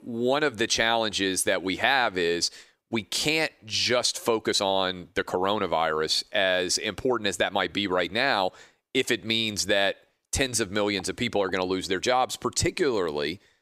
one of the challenges that we have is we can't just focus on the coronavirus, as important as that might be right now, if it means that. Tens of millions of people are going to lose their jobs, particularly,